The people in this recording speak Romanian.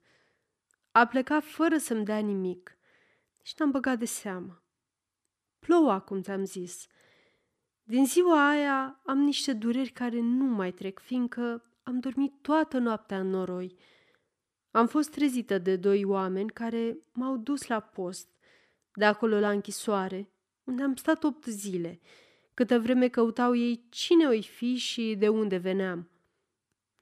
A plecat fără să-mi dea nimic și n-am băgat de seamă. Ploua, cum ți-am zis, din ziua aia am niște dureri care nu mai trec, fiindcă am dormit toată noaptea în noroi. Am fost trezită de doi oameni care m-au dus la post, de acolo la închisoare, unde am stat opt zile, câtă vreme căutau ei cine o fi și de unde veneam.